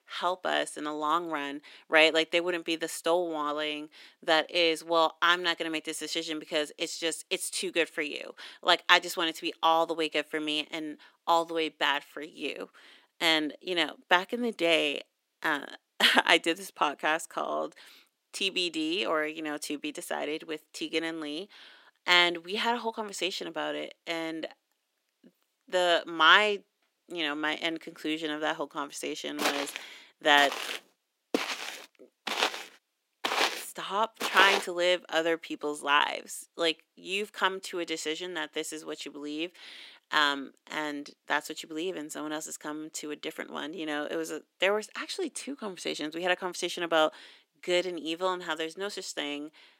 help us in the long run right like they wouldn't be the stonewalling that is well i'm not going to make this decision because it's just it's too good for you like i just want it to be all the way good for me and all the way bad for you and you know back in the day uh, i did this podcast called tbd or you know to be decided with tegan and lee and we had a whole conversation about it and the my, you know, my end conclusion of that whole conversation was that stop trying to live other people's lives. Like you've come to a decision that this is what you believe. Um, and that's what you believe, and someone else has come to a different one. You know, it was a there was actually two conversations. We had a conversation about good and evil and how there's no such thing